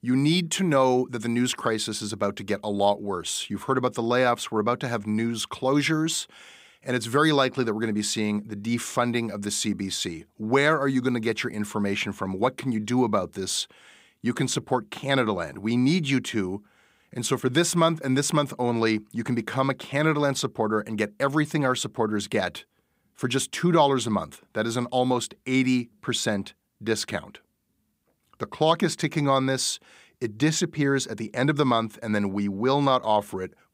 You need to know that the news crisis is about to get a lot worse. You've heard about the layoffs. We're about to have news closures, and it's very likely that we're going to be seeing the defunding of the CBC. Where are you going to get your information from? What can you do about this? You can support Canada land. We need you to. And so for this month and this month only, you can become a Canada land supporter and get everything our supporters get for just $2 a month that is an almost 80% discount the clock is ticking on this it disappears at the end of the month and then we will not offer it